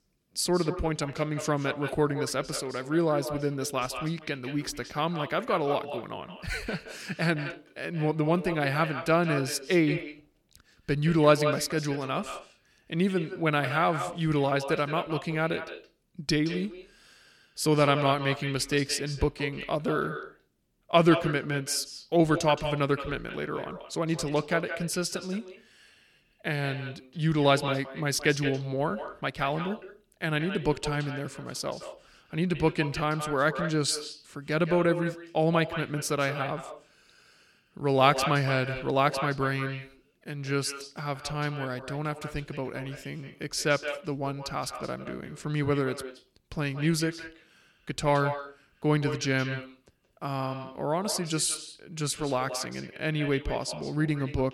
sort of the point I'm coming from at recording this episode I've realized within this last week and the weeks to come like I've got a lot going on and and the one thing I haven't done is a been utilizing my schedule enough and even when I have utilized it I'm not looking at it daily so that I'm not making mistakes in booking other other commitments over top of another commitment later on so I need to look at it consistently and utilize my my schedule more my calendar and i need to book time in there for myself i need to book in times where i can just forget about every all my commitments that i have relax my head relax my brain and just have time where i don't have to think about anything except the one task that i'm doing for me whether it's playing music guitar going to the gym um, or honestly just just relaxing in any way possible reading a